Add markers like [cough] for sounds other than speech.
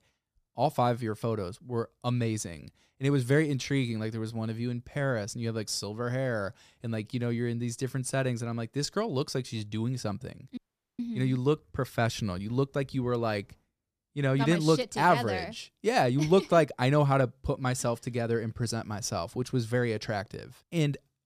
all five of your photos were amazing, and it was very intriguing. Like there was one of you in Paris, and you have like silver hair, and like you know you're in these different settings. And I'm like, this girl looks like she's doing something. Mm-hmm. You know, you look professional. You looked like you were like, you know, you Not didn't look average. Together. Yeah, you looked like [laughs] I know how to put myself together and present myself, which was very attractive. And